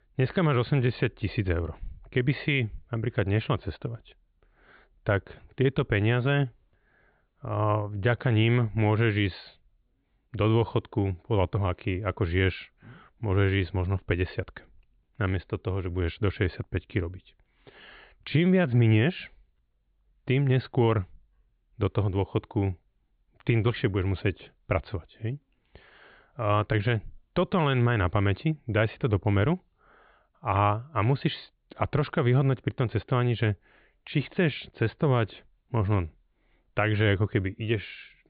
dneska máš 80 tisíc eur keby si napríklad nešla cestovať tak tieto peniaze vďaka ním môžeš ísť do dôchodku podľa toho, aký, ako žiješ môžeš ísť možno v 50 namiesto toho, že budeš do 65 robiť čím viac minieš tým neskôr do toho dôchodku, tým dlhšie budeš musieť pracovať. Hej. A, takže toto len maj na pamäti, daj si to do pomeru a, a musíš a troška vyhodnoť pri tom cestovaní, že či chceš cestovať možno tak, že ako keby ideš,